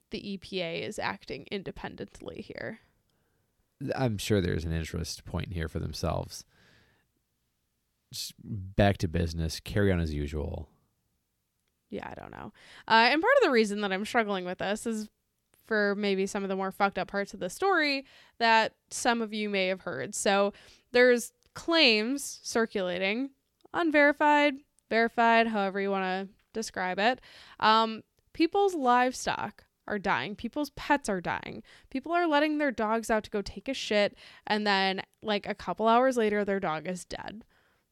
the EPA is acting independently here. I'm sure there's an interest point here for themselves. Just back to business, carry on as usual. Yeah, I don't know. Uh, and part of the reason that I'm struggling with this is for maybe some of the more fucked up parts of the story that some of you may have heard. So there's claims circulating, unverified verified however you want to describe it um, people's livestock are dying people's pets are dying people are letting their dogs out to go take a shit and then like a couple hours later their dog is dead